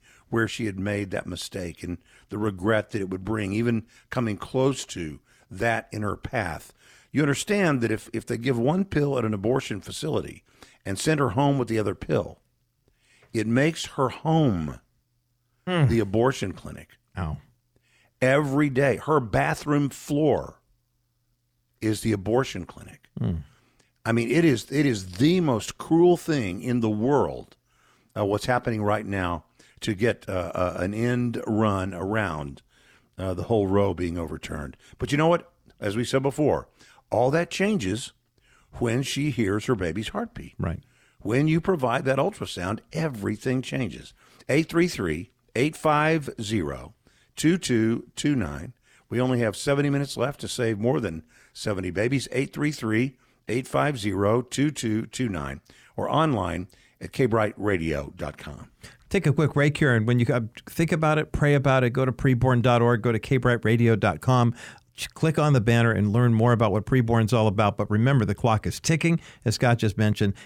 where she had made that mistake and the regret that it would bring even coming close to that in her path. You understand that if, if they give one pill at an abortion facility and send her home with the other pill, it makes her home, mm. the abortion clinic Ow. every day, her bathroom floor is the abortion clinic. Mm. I mean, it is, it is the most cruel thing in the world. Uh, what's happening right now. To get uh, uh, an end run around uh, the whole row being overturned. But you know what? As we said before, all that changes when she hears her baby's heartbeat. Right. When you provide that ultrasound, everything changes. 833 850 2229. We only have 70 minutes left to save more than 70 babies. 833 850 2229. Or online at kbrightradio.com. Take a quick break here. And when you think about it, pray about it, go to preborn.org, go to kbrightradio.com, click on the banner and learn more about what preborn is all about. But remember, the clock is ticking, as Scott just mentioned.